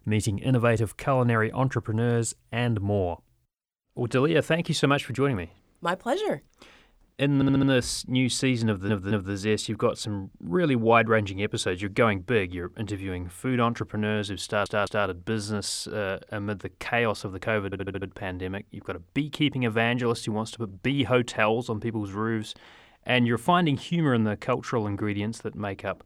meeting innovative culinary entrepreneurs and more well delia thank you so much for joining me my pleasure in this new season of The Zest, you've got some really wide ranging episodes. You're going big. You're interviewing food entrepreneurs who've started business uh, amid the chaos of the COVID pandemic. You've got a beekeeping evangelist who wants to put bee hotels on people's roofs. And you're finding humor in the cultural ingredients that make up